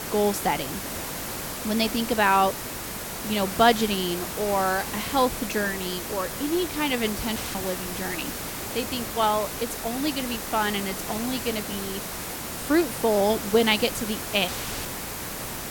goal setting. When they think about, you know, budgeting or a health journey or any kind of intentional living journey, they think, well, it's only going to be fun and it's only going to be fruitful when I get to the end.